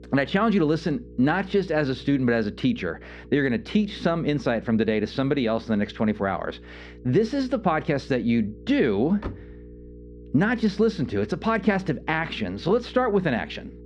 And I challenge you to listen not just as a student, but as a teacher. That you're gonna teach some insight from today to somebody else in the next 24 hours. This is the podcast that you do, not just listen to. It's a podcast of action. So let's start with an action.